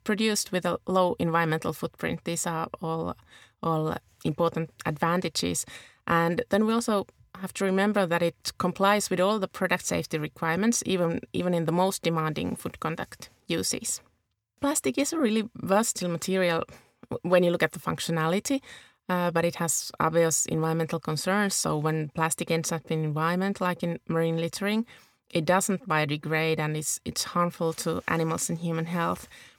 produced with a low environmental footprint. These are all all important advantages. And then we also have to remember that it complies with all the product safety requirements, even even in the most demanding food contact uses. Plastic is a really versatile material when you look at the functionality, uh, but it has obvious environmental concerns. So when plastic ends up in the environment like in marine littering, it doesn't biodegrade and it's, it's harmful to animals and human health.